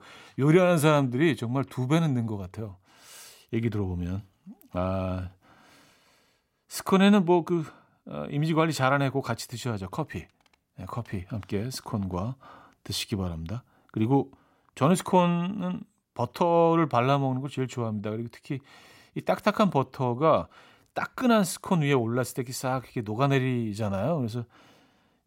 요리하는 사람들이 정말 두 배는 는것 같아요. 얘기 들어보면. 아, 스콘에는 뭐 그, 어, 이미지 관리 잘안했고 같이 드셔야죠 커피 네, 커피 함께 스콘과 드시기 바랍니다 그리고 저는 스콘은 버터를 발라 먹는 걸 제일 좋아합니다 그리고 특히 이 딱딱한 버터가 따끈한 스콘 위에 올랐을 때 이렇게 싹 이렇게 녹아내리잖아요 그래서